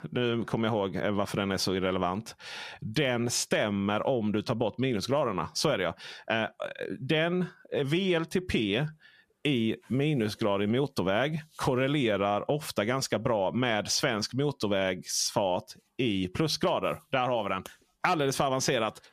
Nu kommer jag ihåg eh, varför den är så irrelevant. Den stämmer om du tar bort minusgraderna. Så är det. Ja. Eh, den VLTP i minusgrad i motorväg korrelerar ofta ganska bra med svensk motorvägsfat i plusgrader. Där har vi den. Alldeles för avancerat